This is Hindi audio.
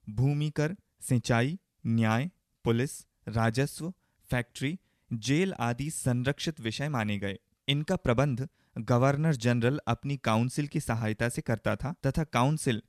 भूमि कर, सिंचाई न्याय पुलिस राजस्व फैक्ट्री जेल आदि संरक्षित विषय माने गए इनका प्रबंध गवर्नर जनरल अपनी काउंसिल की सहायता से करता था तथा काउंसिल